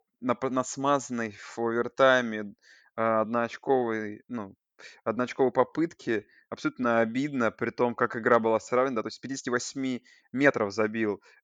на, на смазанной в овертайме а, одноочковой, ну, одноочковой попытке. абсолютно обидно, при том, как игра была сравнена, да, то есть 58 метров забил а,